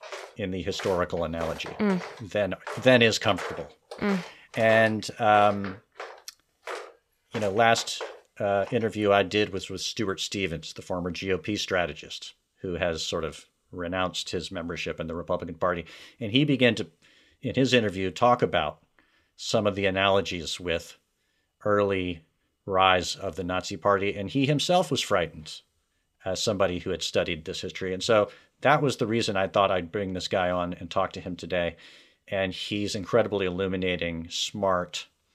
in the historical analogy mm. than, than is comfortable. Mm. And, um, you know, last uh, interview I did was with Stuart Stevens, the former GOP strategist who has sort of renounced his membership in the republican party, and he began to, in his interview, talk about some of the analogies with early rise of the nazi party, and he himself was frightened as somebody who had studied this history. and so that was the reason i thought i'd bring this guy on and talk to him today. and he's incredibly illuminating, smart.